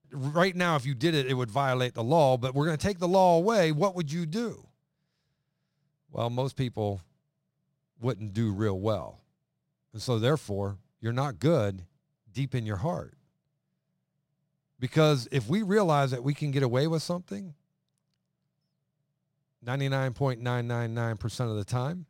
Right now, if you did it, it would violate the law, but we're going to take the law away. What would you do? Well, most people wouldn't do real well. And so therefore, you're not good deep in your heart. Because if we realize that we can get away with something, 99.999% of the time,